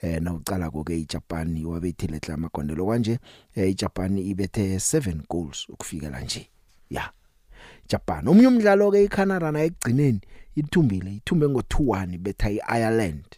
nawucalako ke ijapani wabethilehla amagondelo okwanje eh, yeah. um ijapani ibethe seven gols ukufikela nje ya ijapan omnye umdlaloke icanada naye ekugcineni ithumbile e ithumbe e ngo-two-one e e ibetha eh, um, i-ireland